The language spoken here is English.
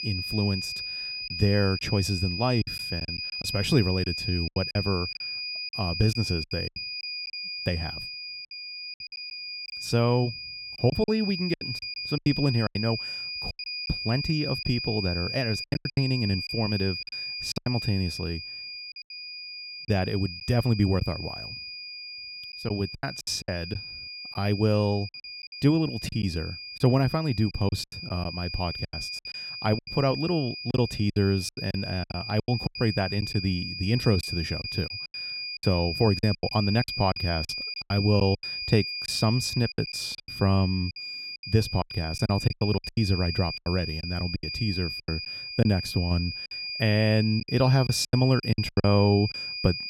influenced their choices in life and especially related to whatever uh, businesses they they have. So hopefully we can get some people in here. I know, plenty of people that are as entertaining and informative simultaneously that it would definitely be worth our while so with that said i will do a little teaser so when i finally do post uh, my podcasts i will put out little little teasers and uh, i will incorporate that into the the intros to the show too so for example on the next podcast i will take some snippets from this podcast and i'll take the little teaser i dropped already and that'll be a teaser for the next one and it'll have a similar intro but